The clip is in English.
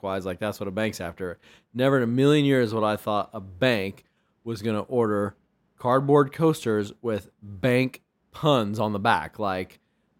wise, like that's what a bank's after. Never in a million years what I thought a bank was gonna order. Cardboard coasters with bank puns on the back. Like, I